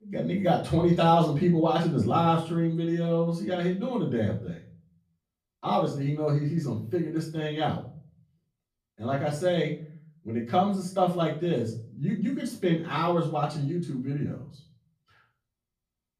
got nigga he got twenty thousand people watching his live stream videos. He out here doing the damn thing. Obviously, he knows he's going to figure this thing out. And, like I say, when it comes to stuff like this, you, you can spend hours watching YouTube videos